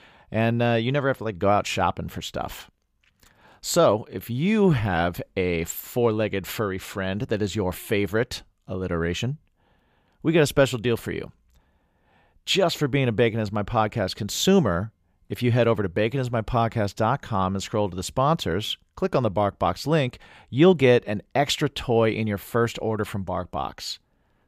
and uh, you never have to like go out shopping for stuff. So if you have a four-legged furry friend that is your favorite alliteration, we got a special deal for you. Just for being a Bacon as My Podcast consumer, if you head over to BaconIsMyPodcast.com and scroll to the sponsors, click on the BarkBox link, you'll get an extra toy in your first order from BarkBox.